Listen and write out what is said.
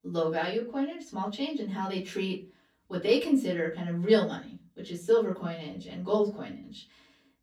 low value coinage, small change, and how they treat what they consider kind of real money, which is silver coinage and gold coinage.